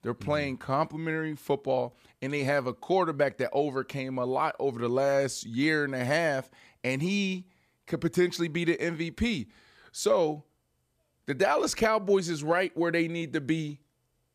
They're playing mm-hmm. complimentary football and they have a quarterback that overcame a lot over the last year and a half, and he could potentially be the MVP. So the Dallas Cowboys is right where they need to be